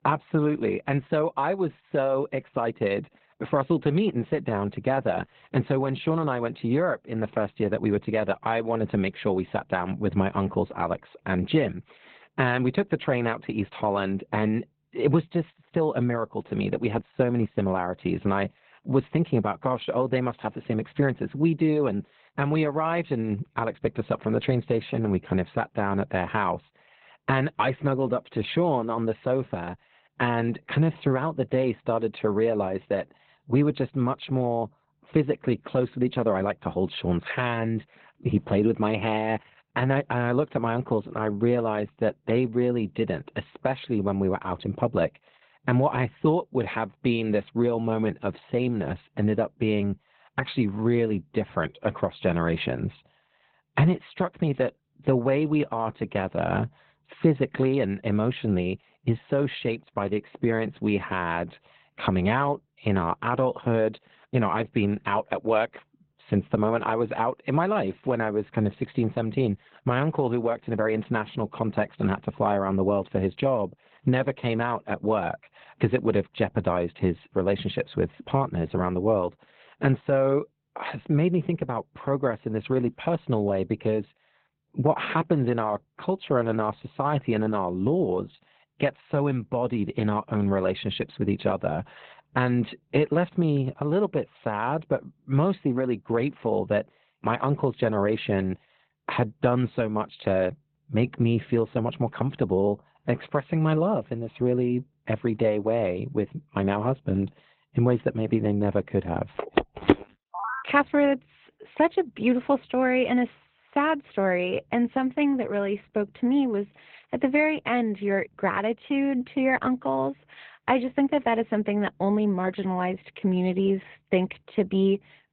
Absolutely. And so I was so excited for us all to meet and sit down together. And so when Sean and I went to Europe in the first year that we were together, I wanted to make sure we sat down with my uncles, Alex and Jim. And we took the train out to East Holland, and it was just still a miracle to me that we had so many similarities. And I was thinking about gosh, oh, they must have the same experiences we do. And and we arrived, and Alex picked us up from the train station, and we kind of sat down at their house. And I snuggled up to Sean on the sofa and kind of throughout the day started to realize that we were just much more physically close with each other. I liked to hold Sean's hand. He played with my hair. And I and I looked at my uncles and I realized that they really didn't, especially when we were out in public. And what I thought would have been this real moment of sameness ended up being actually really different across generations. And it struck me that the way we are together physically and emotionally is so shaped by the experience we had coming out in our adulthood. You know, I've been out at work since the moment I was out in my life when I was kind of 16, 17. My uncle who worked in a very international context and had to fly around the world for his job never came out at work because it would have jeopardized his relationships with partners around the world. And so, it made me think about progress in this really personal way because what happens in our culture and in our society and in our laws gets so embodied in our own relationships with each other. And it left me a little bit sad, but mostly really grateful that my uncle's generation had done so much to make me feel so much more comfortable expressing my love in this really everyday way with my now husband in ways that maybe they never could have. Casper, that's such a beautiful story and a Sad story. And something that really spoke to me was at the very end, your gratitude to your uncles. I just think that that is something that only marginalized communities think to be